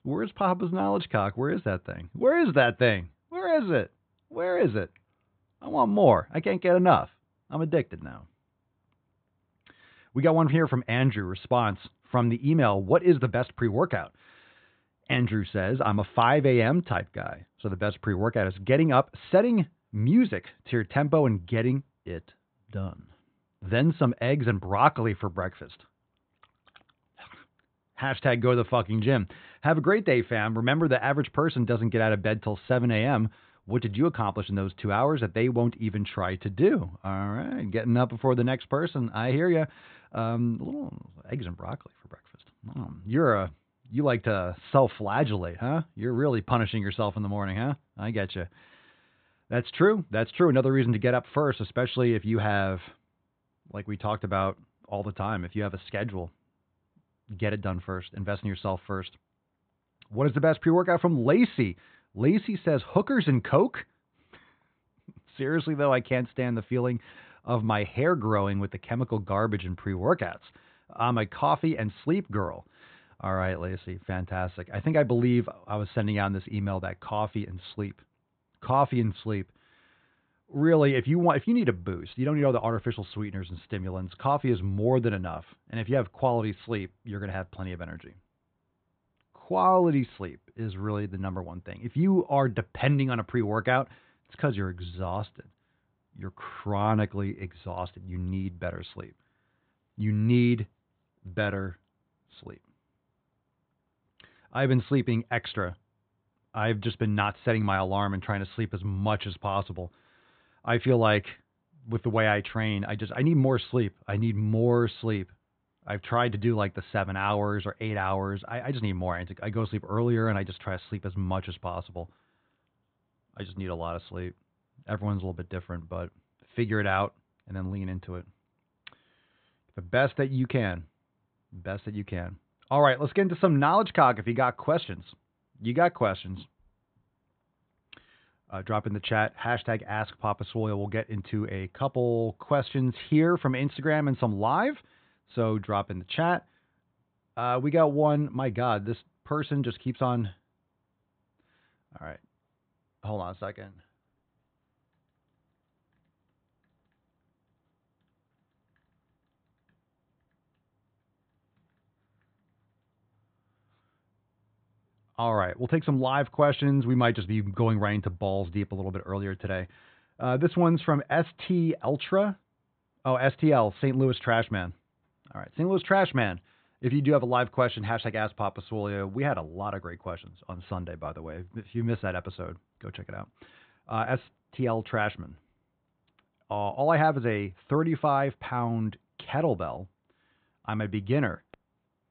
where's Papa's knowledge cock? Where is that thing? Where is that thing? Where is it? Where is it? I want more. I can't get enough. I'm addicted now. We got one here from Andrew response from the email. What is the best pre-workout? Andrew says, I'm a 5 a.m. type guy. So the best pre-workout is getting up, setting. Music to your tempo and getting it done. Then some eggs and broccoli for breakfast. Hashtag go to the fucking gym. Have a great day, fam. Remember, the average person doesn't get out of bed till 7 a.m. What did you accomplish in those two hours that they won't even try to do? All right, getting up before the next person. I hear you. Um, a little eggs and broccoli for breakfast. Mm. You're a, you like to self flagellate, huh? You're really punishing yourself in the morning, huh? I get you. That's true. That's true. Another reason to get up first, especially if you have, like we talked about all the time, if you have a schedule, get it done first. Invest in yourself first. What is the best pre-workout from Lacey? Lacey says hookers and coke? Seriously though, I can't stand the feeling of my hair growing with the chemical garbage in pre-workouts. I'm a coffee and sleep girl. All right, Lacey. Fantastic. I think I believe I was sending out in this email that coffee and sleep coffee and sleep really if you want if you need a boost you don't need all the artificial sweeteners and stimulants coffee is more than enough and if you have quality sleep you're going to have plenty of energy quality sleep is really the number 1 thing if you are depending on a pre workout it's cuz you're exhausted you're chronically exhausted you need better sleep you need better sleep i've been sleeping extra i've just been not setting my alarm and trying to sleep as much as possible i feel like with the way i train i just i need more sleep i need more sleep i've tried to do like the seven hours or eight hours I, I just need more i go sleep earlier and i just try to sleep as much as possible i just need a lot of sleep everyone's a little bit different but figure it out and then lean into it the best that you can best that you can all right let's get into some knowledge cock if you got questions you got questions? Uh drop in the chat. Hashtag ask Papa Soya. We'll get into a couple questions here from Instagram and some live. So drop in the chat. Uh we got one. My God, this person just keeps on. All right. Hold on a second. All right, we'll take some live questions. We might just be going right into balls deep a little bit earlier today. Uh, this one's from ST Ultra. Oh, STL, St. Louis Trashman. All right, St. Louis Trashman. If you do have a live question, hashtag Ask Papa Solio. We had a lot of great questions on Sunday, by the way. If you missed that episode, go check it out. Uh, STL Trashman. Uh, all I have is a 35 pound kettlebell. I'm a beginner.